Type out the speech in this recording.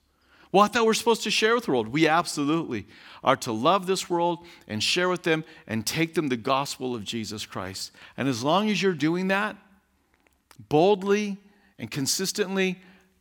What well, that we we're supposed to share with the world? We absolutely are to love this world and share with them and take them the gospel of Jesus Christ. And as long as you're doing that, boldly and consistently,